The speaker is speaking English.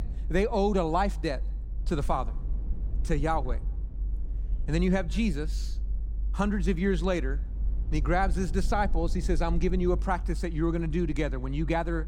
They owed a life debt to the Father, to Yahweh. And then you have Jesus, hundreds of years later, and he grabs his disciples. He says, I'm giving you a practice that you're going to do together when you gather